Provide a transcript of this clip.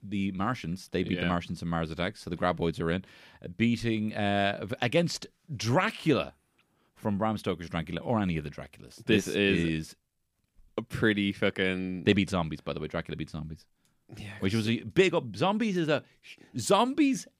the Martians. They beat yeah. the Martians in Mars Attacks, so the Graboids are in. Beating uh, against Dracula from Bram Stoker's Dracula, or any of the Draculas. This, this is, is a pretty fucking. They beat zombies, by the way. Dracula beat zombies which was a big up zombies is a zombies